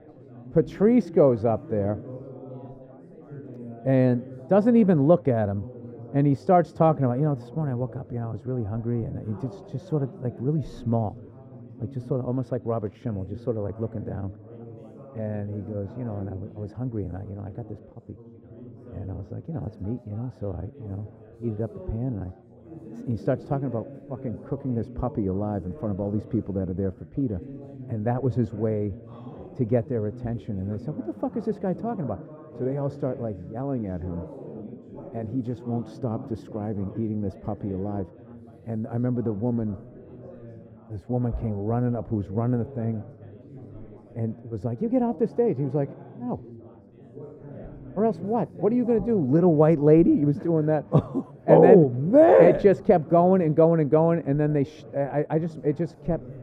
Patrice goes up there and doesn't even look at him. And he starts talking about, you know, this morning I woke up, you know, I was really hungry. And it's just, just sort of like really small, like just sort of almost like Robert Schimmel, just sort of like looking down. And he goes, you know, and I, w- I was hungry and I, you know, I got this puppy. And I was like, you know, it's meat, you know. So I, you know, heated up the pan and I, he starts talking about fucking cooking this puppy alive in front of all these people that are there for PETA, and that was his way to get their attention. And they said, "What the fuck is this guy talking about?" So they all start like yelling at him, and he just won't stop describing eating this puppy alive. And I remember the woman, this woman came running up who was running the thing, and it was like, "You get off the stage." And he was like, "No." Or else what? What are you gonna do, little white lady? He was doing that. and oh, then man. it just kept going and going and going and then they sh- I, I just it just kept